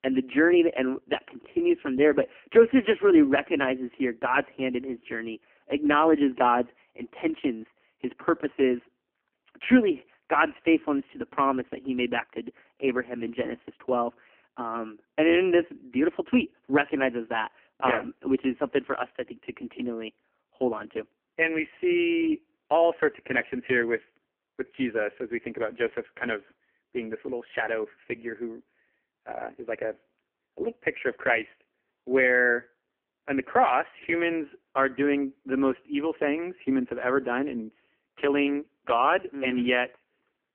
and the journey that and that continues from there. But Joseph just really recognizes here God's hand in his journey, acknowledges God's intentions, His purposes truly God's faithfulness to the promise that he made back to Abraham in Genesis 12. Um, and in this beautiful tweet recognizes that, um, yeah. which is something for us to, I think to continually hold on to. And we see all sorts of connections here with, with Jesus. As we think about Joseph kind of being this little shadow figure who uh, is like a, a little picture of Christ where on the cross, humans are doing the most evil things humans have ever done. And, killing god mm. and yet